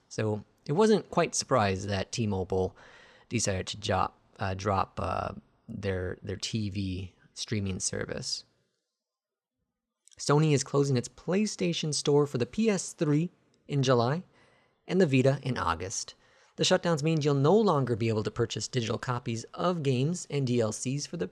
so it wasn't quite surprise that t-mobile decided to jo- uh, drop uh, their, their tv streaming service Sony is closing its PlayStation Store for the PS3 in July and the Vita in August. The shutdowns mean you'll no longer be able to purchase digital copies of games and DLCs for the